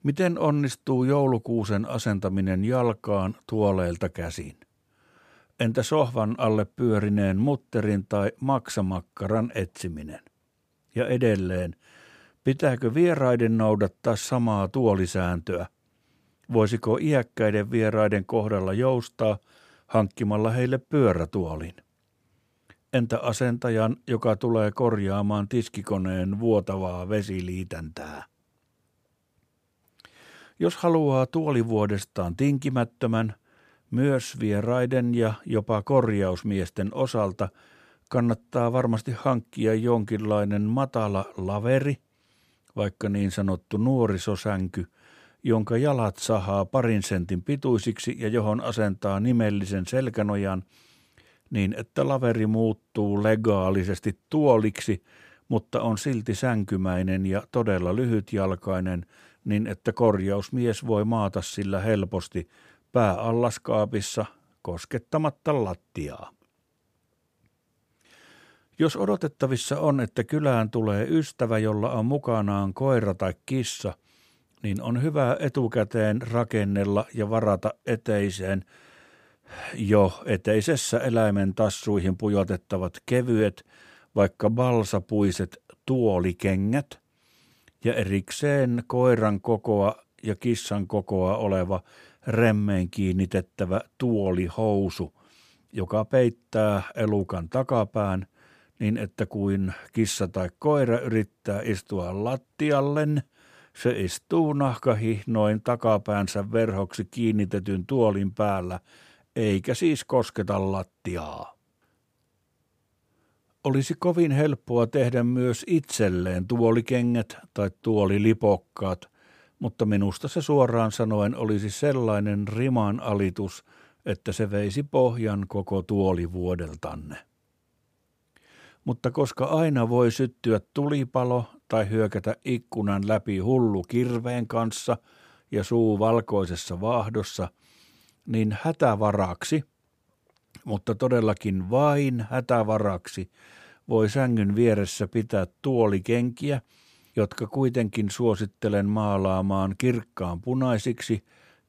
Miten onnistuu joulukuusen asentaminen jalkaan tuoleilta käsin? Entä sohvan alle pyörineen mutterin tai maksamakkaran etsiminen? Ja edelleen, pitääkö vieraiden noudattaa samaa tuolisääntöä? Voisiko iäkkäiden vieraiden kohdalla joustaa hankkimalla heille pyörätuolin? Entä asentajan, joka tulee korjaamaan tiskikoneen vuotavaa vesiliitäntää? Jos haluaa tuolivuodestaan tinkimättömän, myös vieraiden ja jopa korjausmiesten osalta, kannattaa varmasti hankkia jonkinlainen matala laveri, vaikka niin sanottu nuorisosänky, jonka jalat sahaa parin sentin pituisiksi ja johon asentaa nimellisen selkänojan, niin että laveri muuttuu legaalisesti tuoliksi, mutta on silti sänkymäinen ja todella lyhytjalkainen, niin että korjausmies voi maata sillä helposti pääallaskaapissa koskettamatta lattiaa. Jos odotettavissa on, että kylään tulee ystävä, jolla on mukanaan koira tai kissa, niin on hyvä etukäteen rakennella ja varata eteiseen jo eteisessä eläimen tassuihin pujotettavat kevyet, vaikka balsapuiset tuolikengät ja erikseen koiran kokoa ja kissan kokoa oleva remmeen kiinnitettävä tuolihousu, joka peittää elukan takapään niin että kuin kissa tai koira yrittää istua lattialle, se istuu nahkahihnoin takapäänsä verhoksi kiinnitetyn tuolin päällä, eikä siis kosketa lattiaa. Olisi kovin helppoa tehdä myös itselleen tuolikengät tai tuolilipokkaat, mutta minusta se suoraan sanoen olisi sellainen rimaan alitus, että se veisi pohjan koko tuolivuodeltanne. Mutta koska aina voi syttyä tulipalo tai hyökätä ikkunan läpi hullu kirveen kanssa ja suu valkoisessa vahdossa, niin hätävaraksi, mutta todellakin vain hätävaraksi, voi sängyn vieressä pitää tuolikenkiä, jotka kuitenkin suosittelen maalaamaan kirkkaan punaisiksi,